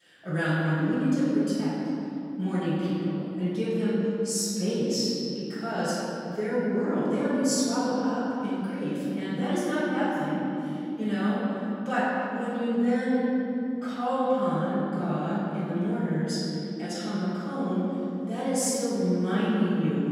around mourning. We need to protect mourning people and give them space because. Their world, they are being swallowed up in grief. And that is not a bad thing, you know. But when you then call upon God in the mourners as Hamakom, that is still reminding you